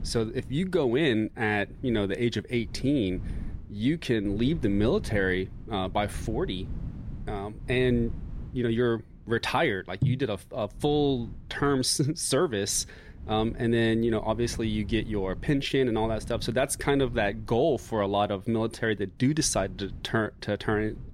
so if you go in at you know the age of 18 you can leave the military uh, by forty, um, and you know you're retired. Like you did a, a full term service, um, and then you know obviously you get your pension and all that stuff. So that's kind of that goal for a lot of military that do decide to turn to turn it